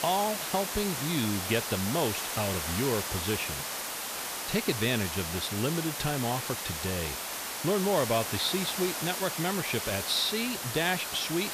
all helping you get the most out of your position. Take advantage of this limited-time offer today learn more about the c-suite network membership at